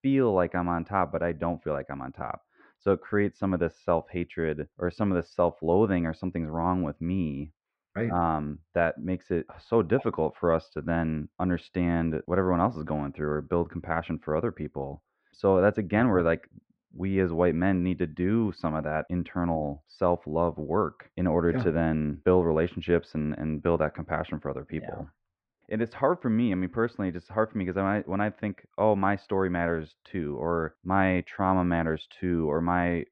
feel like I'm on top, but I don't feel like I'm on top. So it creates some of this self hatred or some of this self loathing or something's wrong with me. Right. um that makes it so difficult for us to then understand what everyone else is going through or build compassion for other people so that's again where like we as white men need to do some of that internal self-love work in order yeah. to then build relationships and and build that compassion for other people yeah. and it's hard for me i mean personally it's hard for me because when i when i think oh my story matters too or my trauma matters too or my